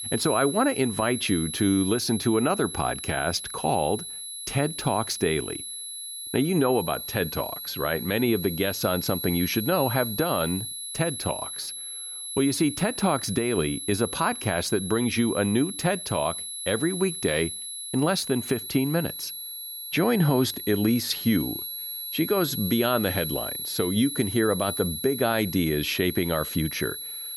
And so, I want to invite you to listen to another podcast called TED Talks Daily. Now, you know about TED Talks, right? Many of the guests on something you should know have done TED Talks. Well, you see, TED Talks Daily is a podcast that brings you a new TED Talk every weekday in less than 15 minutes. Join host Elise Hugh. She goes beyond the headlines so you can hear about the big ideas shaping our future.